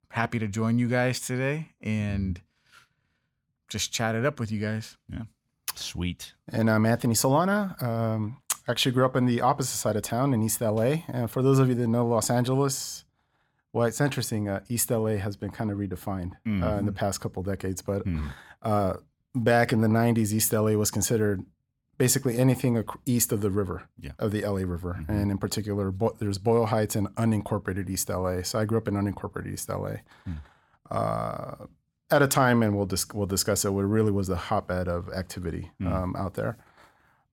happy to join you guys today and just chat it up with you guys. Yeah. Sweet. And I'm Anthony Solana. Um, I actually grew up in the opposite side of town in East LA. And for those of you that know Los Angeles, well, it's interesting. Uh, east L.A. has been kind of redefined mm-hmm. uh, in the past couple of decades. But mm-hmm. uh, back in the 90s, East L.A. was considered basically anything east of the river, yeah. of the L.A. River. Mm-hmm. And in particular, bo- there's Boyle Heights and unincorporated East L.A. So I grew up in unincorporated East L.A. Mm. Uh, at a time, and we'll dis- we'll discuss it, where it really was the hotbed of activity mm. um, out there.